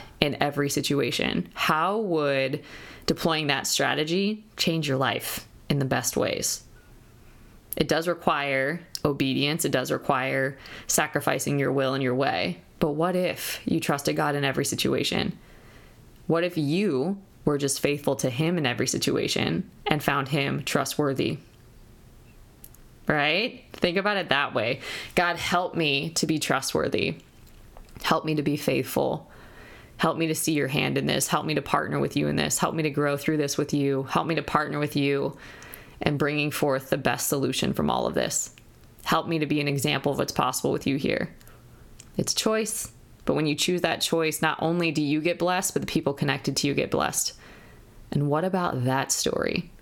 in every situation? How would deploying that strategy change your life in the best ways? It does require obedience, it does require sacrificing your will and your way. But what if you trusted God in every situation? What if you? were just faithful to Him in every situation and found Him trustworthy. Right? Think about it that way. God, help me to be trustworthy. Help me to be faithful. Help me to see Your hand in this. Help me to partner with You in this. Help me to grow through this with You. Help me to partner with You and bringing forth the best solution from all of this. Help me to be an example of what's possible with You here. It's choice. But when you choose that choice, not only do you get blessed, but the people connected to you get blessed. And what about that story?